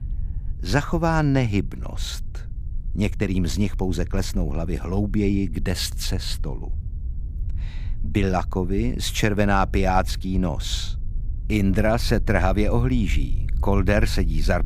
zachová nehybnost. Některým z nich pouze klesnou hlavy hlouběji k desce stolu. Bilakovi z červená pijácký nos. Indra se trhavě ohlíží, Kolder sedí